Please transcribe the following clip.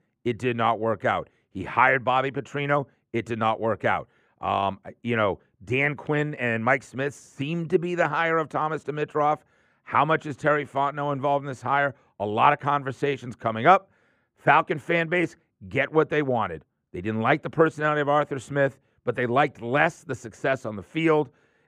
It did not work out. He hired Bobby Petrino. It did not work out. Um, you know, Dan Quinn and Mike Smith seem to be the hire of Thomas Dimitrov. How much is Terry Fontenot involved in this hire? A lot of conversations coming up. Falcon fan base get what they wanted. They didn't like the personality of Arthur Smith, but they liked less the success on the field.